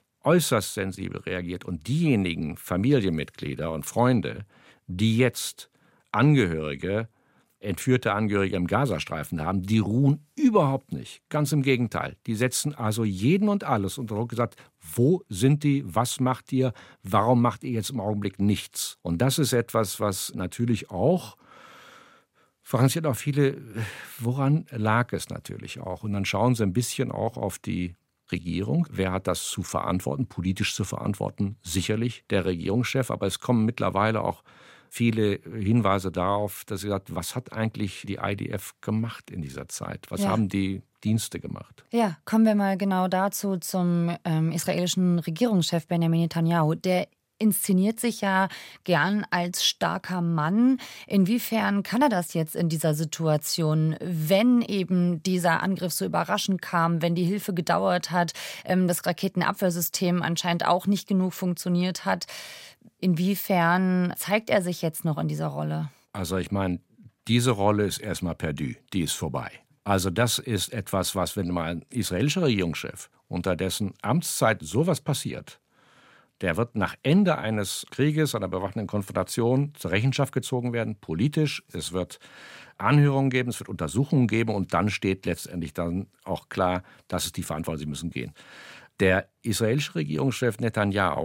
äußerst sensibel reagiert und diejenigen Familienmitglieder und Freunde, die jetzt Angehörige, Entführte Angehörige im Gazastreifen haben, die ruhen überhaupt nicht. Ganz im Gegenteil, die setzen also jeden und alles unter Druck gesagt, wo sind die, was macht ihr, warum macht ihr jetzt im Augenblick nichts? Und das ist etwas, was natürlich auch, voranzieht auch viele, woran lag es natürlich auch? Und dann schauen sie ein bisschen auch auf die Regierung, wer hat das zu verantworten, politisch zu verantworten, sicherlich der Regierungschef, aber es kommen mittlerweile auch viele Hinweise darauf, dass sie sagt, was hat eigentlich die IDF gemacht in dieser Zeit? Was ja. haben die Dienste gemacht? Ja, kommen wir mal genau dazu zum ähm, israelischen Regierungschef Benjamin Netanyahu, der Inszeniert sich ja gern als starker Mann. Inwiefern kann er das jetzt in dieser Situation, wenn eben dieser Angriff so überraschend kam, wenn die Hilfe gedauert hat, das Raketenabwehrsystem anscheinend auch nicht genug funktioniert hat? Inwiefern zeigt er sich jetzt noch in dieser Rolle? Also, ich meine, diese Rolle ist erstmal perdu. Die ist vorbei. Also, das ist etwas, was, wenn mal ein israelischer Regierungschef unter dessen Amtszeit sowas passiert, der wird nach Ende eines Krieges, einer bewaffneten Konfrontation zur Rechenschaft gezogen werden, politisch. Es wird Anhörungen geben, es wird Untersuchungen geben und dann steht letztendlich dann auch klar, dass es die Verantwortung, sie müssen gehen. Der israelische Regierungschef